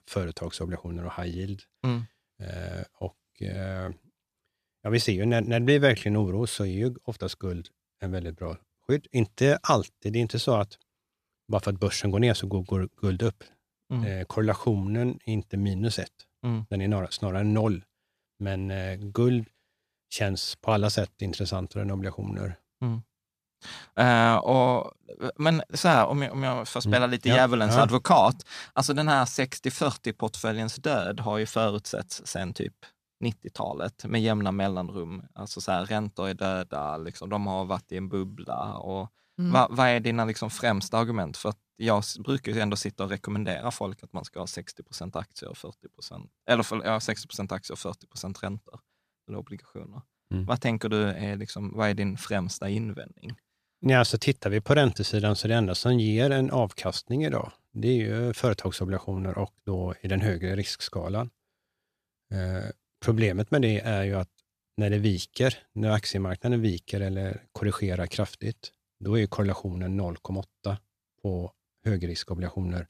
företagsobligationer och high yield. Mm. Och, ja, vi ser ju när, när det blir verkligen oro så är ju oftast guld en väldigt bra skydd. Inte alltid, det är inte så att bara för att börsen går ner så går guld upp. Mm. Korrelationen är inte minus ett, mm. den är snarare noll. Men guld känns på alla sätt intressantare än obligationer. Mm. Eh, och, men så här, om jag, om jag får spela lite djävulens mm. ja. advokat. Alltså den här 60-40-portföljens död har ju förutsetts sen typ 90-talet med jämna mellanrum, alltså så här, räntor är döda, liksom, de har varit i en bubbla. Mm. Vad va är dina liksom främsta argument? för att Jag brukar ju ändå sitta och rekommendera folk att man ska ha 60 aktier och 40 eller för, jag 60% aktier och 40% räntor. Eller obligationer. Mm. Vad tänker du är, liksom, vad är din främsta invändning? Nej, alltså tittar vi på räntesidan så är det enda som ger en avkastning idag, det är ju företagsobligationer och då i den högre riskskalan. Eh. Problemet med det är ju att när det viker, när aktiemarknaden viker eller korrigerar kraftigt, då är ju korrelationen 0,8 på högriskobligationer